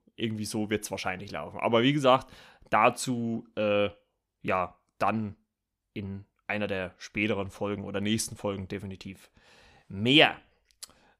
irgendwie so wird es wahrscheinlich laufen. Aber wie gesagt, dazu, äh, ja, dann in einer der späteren Folgen oder nächsten Folgen definitiv mehr